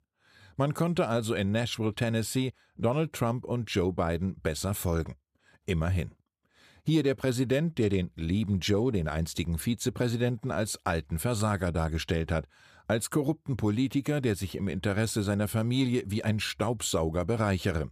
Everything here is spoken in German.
Man konnte also in Nashville, Tennessee, Donald Trump und Joe Biden besser folgen. Immerhin. Hier der Präsident, der den lieben Joe, den einstigen Vizepräsidenten, als alten Versager dargestellt hat, als korrupten Politiker, der sich im Interesse seiner Familie wie ein Staubsauger bereichere.